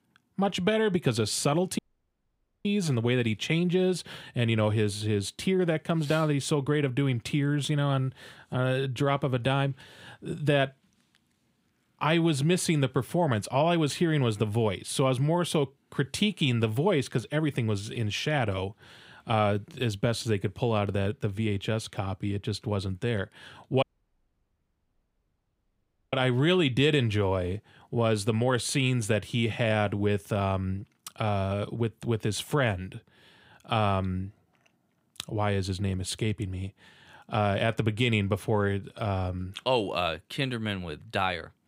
much better because of subtleties and the way that he changes and you know his his tear that comes down, that he's so great of doing tears, you know, and a uh, drop of a dime that I was missing the performance. All I was hearing was the voice. So I was more so critiquing the voice because everything was in shadow. As best as they could pull out of that the VHS copy, it just wasn't there. What I really did enjoy was the more scenes that he had with um, uh, with with his friend. Um, Why is his name escaping me? Uh, At the beginning, before um, oh, uh, Kinderman with Dyer,